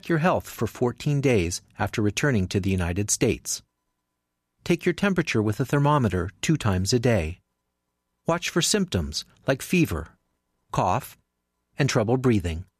your health for 14 days after returning to the United States. Take your temperature with a thermometer two times a day. Watch for symptoms like fever, cough, and trouble breathing.